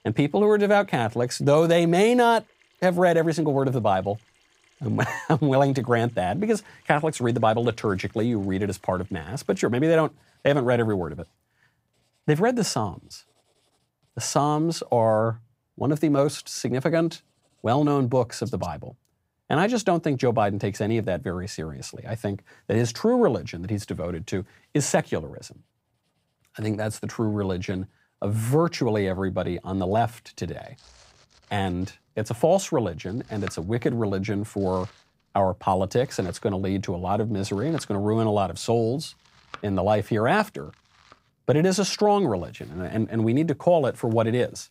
And people who are devout Catholics, though they may not have read every single word of the Bible, I'm, I'm willing to grant that because Catholics read the Bible liturgically. You read it as part of mass, but sure, maybe they don't, they haven't read every word of it. They've read the Psalms. The Psalms are one of the most significant, well known books of the Bible. And I just don't think Joe Biden takes any of that very seriously. I think that his true religion that he's devoted to is secularism. I think that's the true religion of virtually everybody on the left today. And it's a false religion and it's a wicked religion for our politics and it's going to lead to a lot of misery and it's going to ruin a lot of souls in the life hereafter. But it is a strong religion and, and, and we need to call it for what it is.